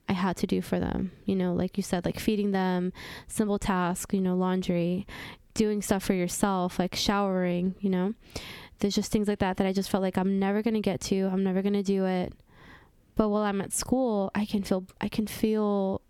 I had to do for them. You know, like you said, like feeding them simple tasks, you know, laundry, doing stuff for yourself, like showering, you know. There's just things like that that I just felt like I'm never gonna get to. I'm never gonna do it. But while I'm at school, I can feel. I can feel.